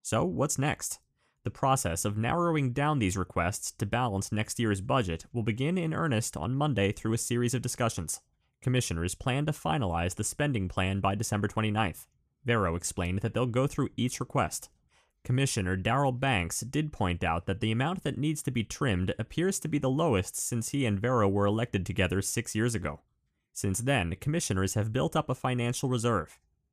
So, what's next? The process of narrowing down these requests to balance next year's budget will begin in earnest on Monday through a series of discussions. Commissioners plan to finalize the spending plan by December 29th. Vero explained that they'll go through each request. Commissioner Daryl Banks did point out that the amount that needs to be trimmed appears to be the lowest since he and Vero were elected together six years ago. Since then, commissioners have built up a financial reserve.